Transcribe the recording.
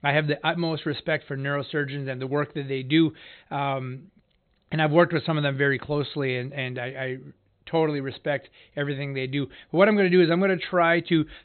I have the utmost respect for neurosurgeons and the work that they do. Um, and i've worked with some of them very closely and, and I, I totally respect everything they do but what i'm going to do is i'm going to try to